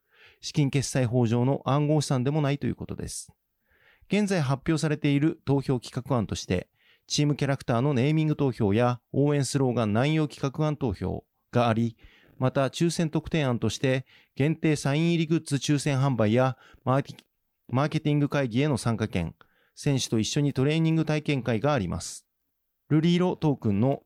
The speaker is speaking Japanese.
、資金決済法上の暗号資産でもないということです。現在発表されている投票企画案として、チームキャラクターのネーミング投票や応援スローガン内容企画案投票があり、また、抽選特典案として、限定サイン入りグッズ抽選販売やマ、マーケティング会議への参加券、選手と一緒にトレーニング体験会があります。ルリーロトークンの